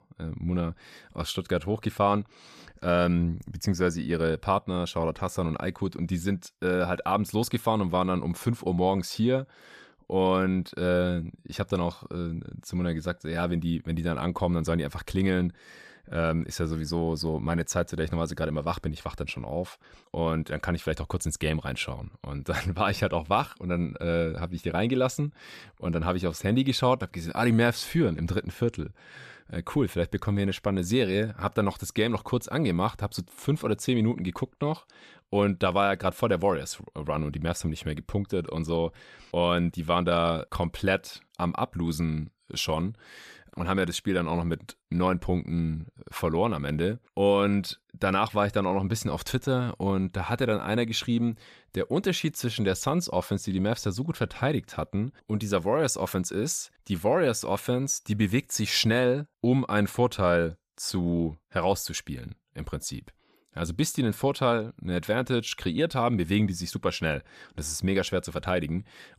äh, Muna, aus Stuttgart hochgefahren, ähm, beziehungsweise ihre Partner Charlotte Hassan und Aikut und die sind äh, halt abends losgefahren und waren dann um fünf Uhr morgens hier. Und äh, ich habe dann auch äh, Mona gesagt, ja wenn die, wenn die dann ankommen, dann sollen die einfach klingeln, ähm, ist ja sowieso so meine Zeit, zu der ich normalerweise gerade immer wach bin, ich wach dann schon auf und dann kann ich vielleicht auch kurz ins Game reinschauen. Und dann war ich halt auch wach und dann äh, habe ich die reingelassen und dann habe ich aufs Handy geschaut und habe gesagt, ah, die Mavs führen im dritten Viertel, äh, cool, vielleicht bekommen wir eine spannende Serie, habe dann noch das Game noch kurz angemacht, habe so fünf oder zehn Minuten geguckt noch und da war ja gerade vor der Warriors Run und die Mavs haben nicht mehr gepunktet und so und die waren da komplett am Ablusen schon und haben ja das Spiel dann auch noch mit neun Punkten verloren am Ende und danach war ich dann auch noch ein bisschen auf Twitter und da hat er ja dann einer geschrieben der Unterschied zwischen der Suns Offense die die Mavs ja so gut verteidigt hatten und dieser Warriors Offense ist die Warriors Offense die bewegt sich schnell um einen Vorteil zu herauszuspielen im Prinzip also bis die einen Vorteil, eine Advantage kreiert haben, bewegen die sich super schnell. Und das ist mega schwer zu verteidigen